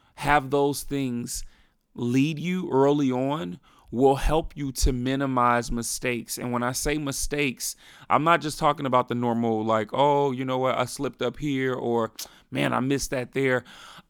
have those things lead you early on will help you to minimize mistakes. And when I say mistakes, I'm not just talking about the normal, like, oh, you know what, I slipped up here, or man, I missed that there.